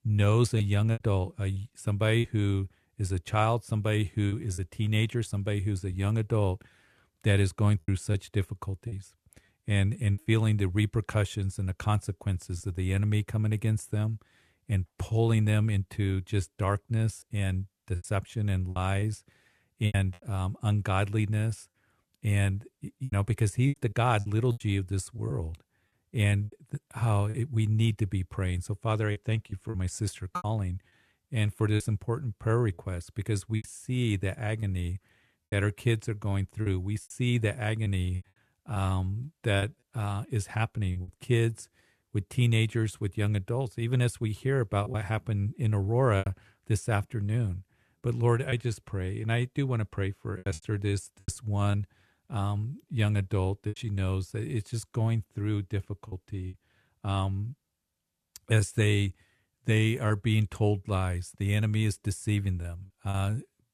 knows a young adult, a, somebody who is a child, somebody who is a teenager, somebody who's a young adult that is going through such difficulties. And and feeling the repercussions and the consequences of the enemy coming against them, and pulling them into just darkness and deception and lies, and um, ungodliness, and you know because he's the god little g of this world, and how we need to be praying. So Father, I thank you for my sister calling, and for this important prayer request because we see the agony that our kids are going through. We see the agony. Um, that uh, is happening with kids, with teenagers, with young adults. Even as we hear about what happened in Aurora this afternoon, but Lord, I just pray, and I do want to pray for Esther. This this one um, young adult that she knows that is just going through difficulty, um, as they they are being told lies. The enemy is deceiving them, uh,